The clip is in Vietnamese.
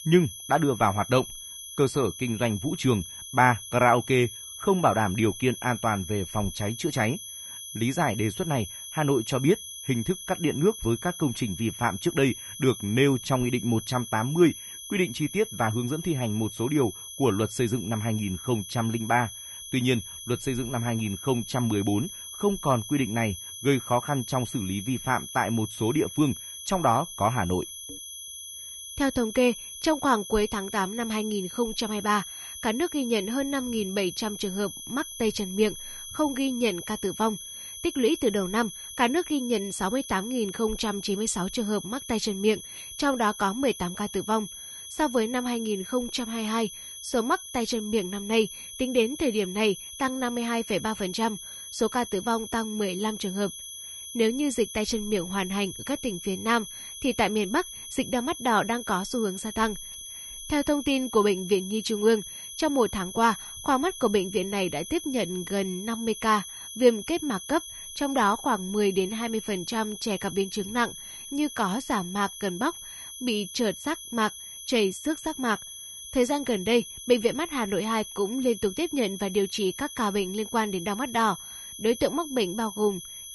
nhưng đã đưa vào hoạt động. Cơ sở kinh doanh Vũ Trường 3 karaoke không bảo đảm điều kiện an toàn về phòng cháy chữa cháy. Lý giải đề xuất này, Hà Nội cho biết Hình thức cắt điện nước với các công trình vi phạm trước đây được nêu trong Nghị định 180, quy định chi tiết và hướng dẫn thi hành một số điều của Luật Xây dựng năm 2003. Tuy nhiên, Luật Xây dựng năm 2014 không còn quy định này, gây khó khăn trong xử lý vi phạm tại một số địa phương, trong đó có Hà Nội. Theo thống kê, trong khoảng cuối tháng 8 năm 2023, cả nước ghi nhận hơn 5.700 trường hợp mắc tay chân miệng, không ghi nhận ca tử vong. Tích lũy từ đầu năm, cả nước ghi nhận 68.096 trường hợp mắc tay chân miệng, trong đó có 18 ca tử vong. So với năm 2022, số mắc tay chân miệng năm nay tính đến thời điểm này tăng 52,3%, số ca tử vong tăng 15 trường hợp nếu như dịch tay chân miệng hoàn hành ở các tỉnh phía Nam, thì tại miền Bắc, dịch đau mắt đỏ đang có xu hướng gia tăng. Theo thông tin của Bệnh viện Nhi Trung ương, trong một tháng qua, khoa mắt của bệnh viện này đã tiếp nhận gần 50 ca viêm kết mạc cấp, trong đó khoảng 10-20% trẻ gặp biến chứng nặng như có giả mạc cần bóc, bị trợt sắc mạc, chảy xước sắc mạc. Thời gian gần đây, Bệnh viện Mắt Hà Nội 2 cũng liên tục tiếp nhận và điều trị các ca bệnh liên quan đến đau mắt đỏ. Đối tượng mắc bệnh bao gồm